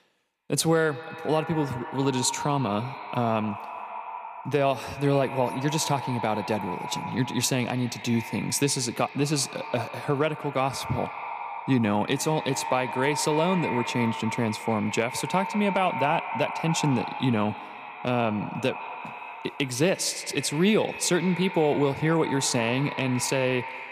where a lot of people with religious trauma um They'll. They're like, well, you're just talking about a dead religion. You're. you're saying, I need to do things. This is a. Go- this is a, a heretical gospel. You know, it's all. It's by grace alone that we're changed and transformed, Jeff. So talk to me about that. That tension that you know, um, that exists. It's real. Certain people will hear what you're saying and say,